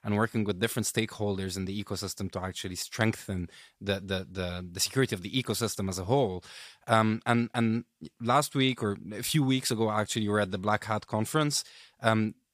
and working with different stakeholders in the ecosystem to actually strengthen the, the, the, the security of the ecosystem as a whole. Um, and and last week or a few weeks ago, actually, you we were at the Black Hat conference um,